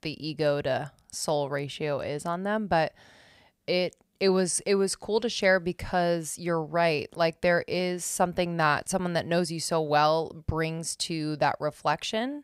the ego to soul ratio is on them. But it it was it was cool to share because you're right. Like there is something that someone that knows you so well brings to that reflection.